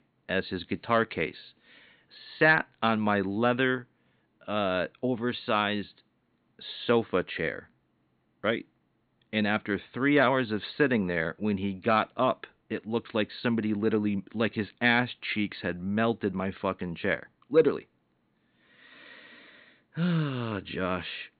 as his guitar case sat on my leather, uh, oversized sofa chair, right? And after three hours of sitting there, when he got up, it looked like somebody literally, like his ass cheeks had melted my fucking chair. Literally. Ah, oh, Josh.